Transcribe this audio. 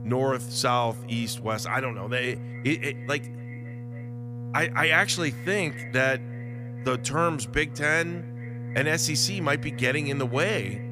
North South East West. I don't know. They it, it, it like I I actually think that the terms big ten and sec might be getting in the way